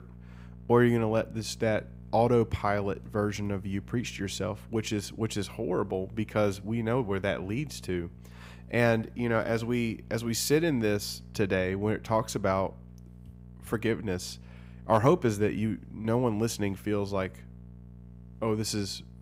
or you're going to let this that autopilot version of you preach to yourself which is which is horrible because we know where that leads to and you know as we as we sit in this today when it talks about forgiveness our hope is that you no one listening feels like oh this is